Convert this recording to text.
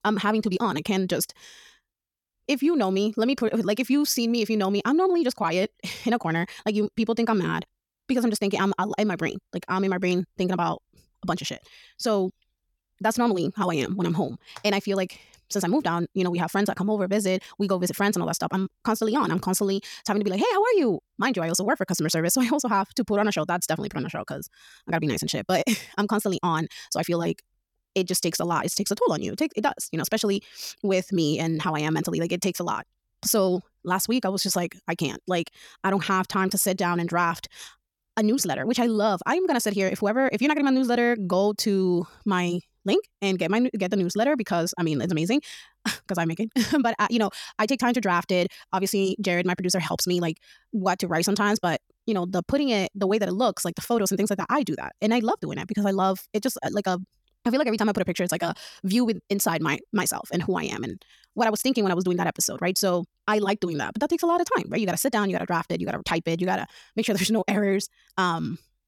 i'm having to be on i can't just if you know me let me put like if you've seen me if you know me i'm normally just quiet in a corner like you people think i'm mad because i'm just thinking i'm, I'm in my brain like i'm in my brain thinking about a bunch of shit, so that's normally how I am when I'm home, and I feel like since I moved down, you know, we have friends that come over, visit, we go visit friends, and all that stuff. I'm constantly on, I'm constantly having to be like, Hey, how are you? Mind you, I also work for customer service, so I also have to put on a show that's definitely put on a show because I gotta be nice and shit, but I'm constantly on, so I feel like. It just takes a lot. It takes a toll on you. It takes It does, you know, especially with me and how I am mentally. Like it takes a lot. So last week I was just like, I can't. Like I don't have time to sit down and draft a newsletter, which I love. I am gonna sit here. If whoever, if you're not getting my newsletter, go to my link and get my get the newsletter because I mean it's amazing. Because I make it, but I, you know, I take time to draft it. Obviously, Jared, my producer, helps me like what to write sometimes. But you know, the putting it the way that it looks, like the photos and things like that, I do that, and I love doing it because I love it. Just like a, I feel like every time I put a picture, it's like a view with inside my myself and who I am and what I was thinking when I was doing that episode. Right, so. I like doing that, but that takes a lot of time, right? You got to sit down, you got to draft it, you got to type it, you got to make sure there's no errors um,